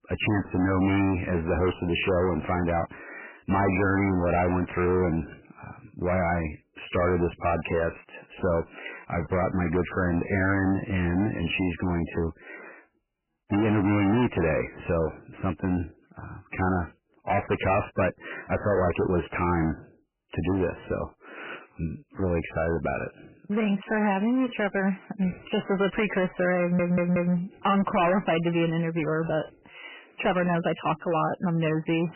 a chance to know me as the host of the show and find out my journey and what i went through and uh, why i started this podcast so i've brought my good friend erin in and she's going to be interviewing me today so something uh, kind of off the cuff but i felt like it was time to do this so i'm really excited about it thanks for having me trevor and just as a precursor i'm unqualified to be an interviewer but trevor knows i talk a lot and i'm nosy